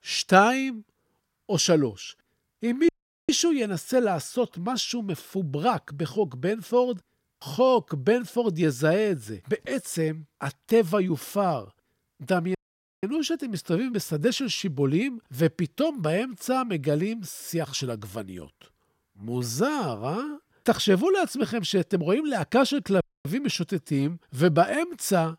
2 או 3. אם מישהו ינסה לעשות משהו מפוברק בחוק בנפורד, חוק בנפורד יזהה את זה. בעצם, הטבע יופר. דמיינו שאתם מסתובבים בשדה של שיבולים ופתאום באמצע מגלים שיח של עגבניות. מוזר, אה? תחשבו לעצמכם שאתם רואים להקה של כלבים משוטטים ובאמצע